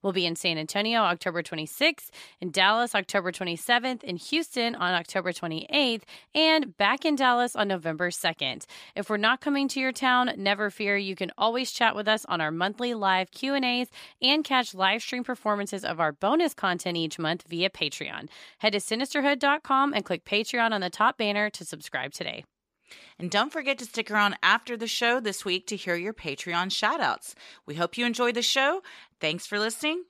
we'll be in san antonio october 26th in dallas october 27th in houston on october 28th and back in dallas on november 2nd if we're not coming to your town never fear you can always chat with us on our monthly live q & a's and catch live stream performances of our bonus content each month via patreon head to sinisterhood.com and click patreon on the top banner to subscribe today and don't forget to stick around after the show this week to hear your patreon shoutouts we hope you enjoyed the show thanks for listening